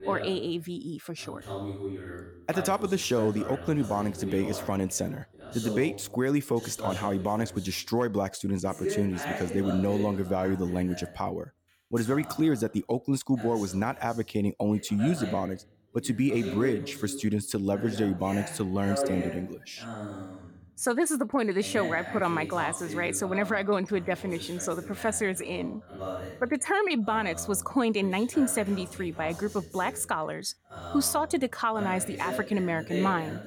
or AAVE for short. At the top of the show, the Oakland Ebonics debate is front and center. The debate squarely focused on how Ebonics would destroy Black students' opportunities because they would no longer value the language of power. What is very clear is that the Oakland School Board was not advocating only to use Ebonics, but to be a bridge for students to leverage their Ebonics to learn standard English so this is the point of the show where i put on my glasses right so whenever i go into a definition so the professor is in but the term ebonics was coined in 1973 by a group of black scholars who sought to decolonize the african american mind in a